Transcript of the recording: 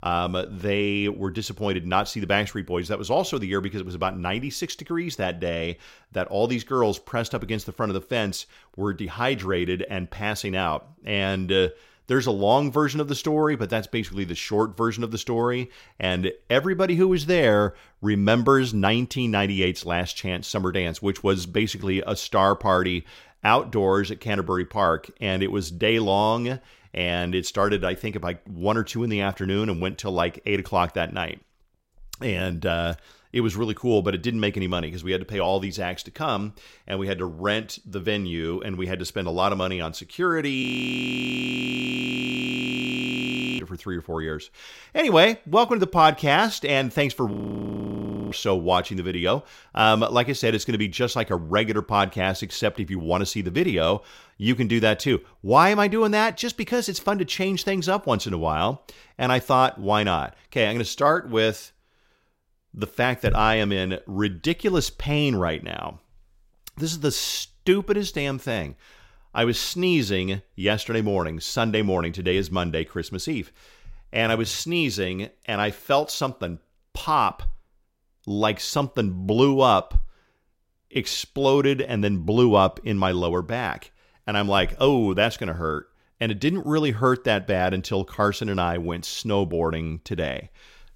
um, they were disappointed not to see the Backstreet Boys. That was also the year because it was about 96 degrees that day that all these girls pressed up against the front of the fence were dehydrated and passing out. And. Uh, there's a long version of the story, but that's basically the short version of the story. And everybody who was there remembers 1998's Last Chance Summer Dance, which was basically a star party outdoors at Canterbury Park. And it was day long. And it started, I think, about one or two in the afternoon and went till like eight o'clock that night. And, uh,. It was really cool, but it didn't make any money because we had to pay all these acts to come and we had to rent the venue and we had to spend a lot of money on security did it for three or four years. Anyway, welcome to the podcast and thanks for are so watching the video. Um, like I said, it's going to be just like a regular podcast, except if you want to see the video, you can do that too. Why am I doing that? Just because it's fun to change things up once in a while. And I thought, why not? Okay, I'm going to start with. The fact that I am in ridiculous pain right now. This is the stupidest damn thing. I was sneezing yesterday morning, Sunday morning. Today is Monday, Christmas Eve. And I was sneezing and I felt something pop like something blew up, exploded, and then blew up in my lower back. And I'm like, oh, that's going to hurt. And it didn't really hurt that bad until Carson and I went snowboarding today.